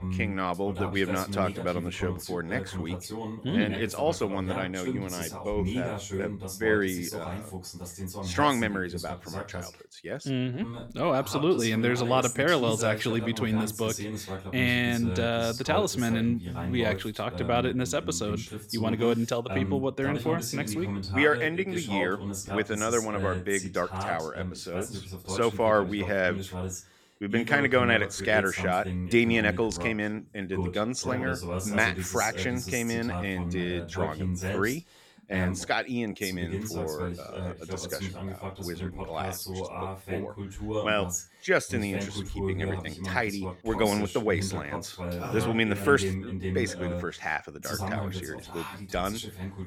King novel that we have not talked about on the show before next week. Mm. And it's also one that I know you and I both have, have very uh Strong memories about from our childhoods. Yes. Mm-hmm. Oh, absolutely. And there's a lot of parallels actually between this book and uh, the Talisman, and we actually talked about it in this episode. You want to mm-hmm. go ahead and tell the people what they're in for next week? We are ending the year with another one of our big Dark Tower episodes. So far, we have we've been kind of going at it Scattershot Damien Damian Eccles came in and did the Gunslinger. Matt Fraction came in and did Drawing of the Three. And Scott Ian came in for uh, a discussion about Wizard and Glass, which is book four. Well, just in the interest of keeping everything tidy, we're going with the Wastelands. This will mean the first, basically, the first half of the Dark Tower series will be done.